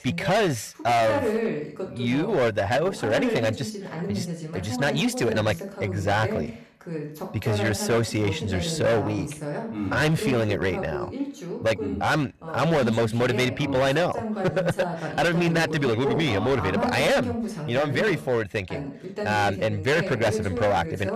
because of you or the house or anything i just i just they're just not used to it and i'm like exactly because your associations are so weak, I'm feeling it right now. Like I'm, I'm one of the most motivated people I know. I don't mean that to be like, look at me, I'm motivated, but I am. You know, I'm very forward thinking um, and very progressive and proactive. And